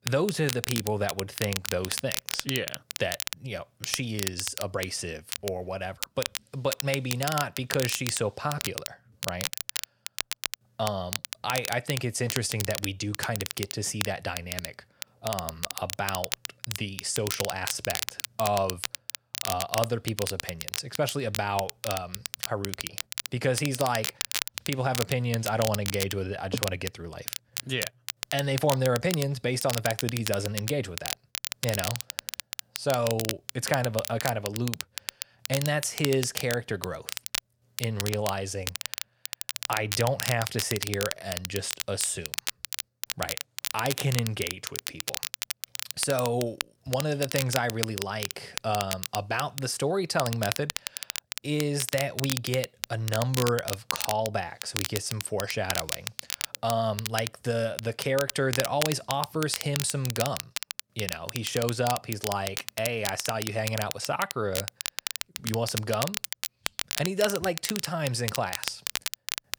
those are the people that would think those things. Yeah. That you know, she is abrasive or whatever. But but maybe not because she's so popular, right? Um I I think it's interesting that we do kind of get to see that dynamic um about the social aspect of uh, other people's opinions, especially about um Haruki because he's like people have opinions i don't want to engage with it i just want to get through life yeah and they form their opinions based on the fact that he doesn't engage with that you know so it's kind of a, a kind of a loop and that's his character growth in realizing i don't have to sit here and just assume right i can engage with people so one of the things i really like um, about the storytelling method is that we get a number of callbacks? We get some foreshadowing, um, like the the character that always offers him some gum. You know, he shows up. He's like, "Hey, I saw you hanging out with Sakura. You want some gum?" And he does it like two times in class.